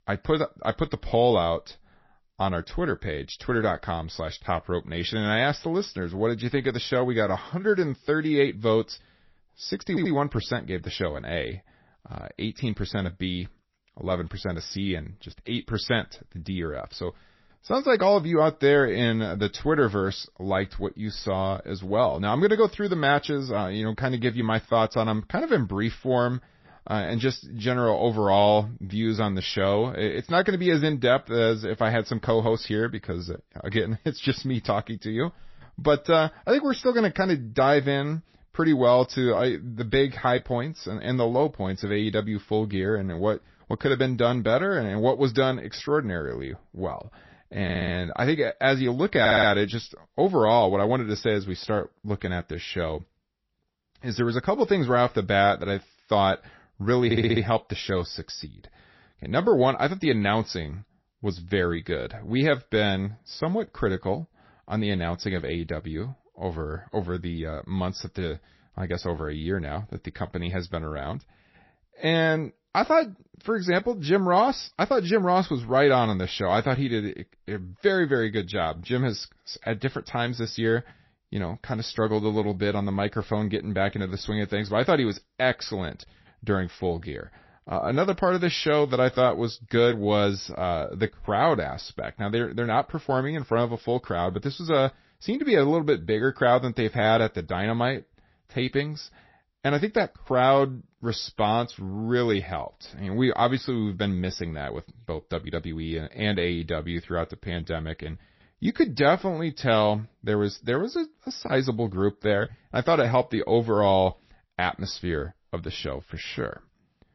I put I put the poll out on our Twitter page, twitter.com slash top rope nation, and I asked the listeners, what did you think of the show? We got 138 votes. 61% gave the show an A, uh, 18% a B, eleven percent C, and just eight percent the D or F. So sounds like all of you out there in the Twitterverse liked what you saw as well. Now I'm gonna go through the matches, uh, you know, kind of give you my thoughts on them, kind of in brief form. Uh, and just general overall views on the show. It's not going to be as in depth as if I had some co-hosts here because again, it's just me talking to you. But uh, I think we're still going to kind of dive in pretty well to uh, the big high points and, and the low points of AEW Full Gear and what what could have been done better and what was done extraordinarily well. And I think as you look at it, just overall, what I wanted to say as we start looking at this show is there was a couple of things right off the bat that I thought. Really helped the show succeed. Okay, number one, I thought the announcing was very good. We have been somewhat critical on the announcing of AEW over over the uh, months that the, I guess over a year now that the company has been around, and I thought, for example, Jim Ross. I thought Jim Ross was right on on this show. I thought he did a very very good job. Jim has at different times this year, you know, kind of struggled a little bit on the microphone, getting back into the swing of things, but I thought he was excellent. During full gear, uh, another part of the show that I thought was good was uh, the crowd aspect. Now they're they're not performing in front of a full crowd, but this was a seemed to be a little bit bigger crowd than they've had at the Dynamite tapings, and I think that crowd response really helped. I and mean, We obviously we've been missing that with both WWE and, and AEW throughout the pandemic, and you could definitely tell there was there was a, a sizable group there. And I thought it helped the overall atmosphere. Of the show for sure.